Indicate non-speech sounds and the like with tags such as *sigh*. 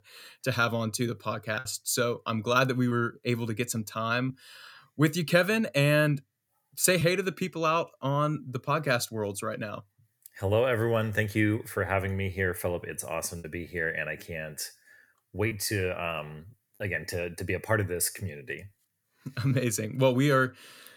to have on to the podcast. So I'm glad that we were able to get some time with you, Kevin, and say hey to the people out on the podcast worlds right now. Hello, everyone. Thank you for having me here, Philip. It's awesome to be here, and I can't wait to um, again to to be a part of this community. *laughs* Amazing. Well, we are,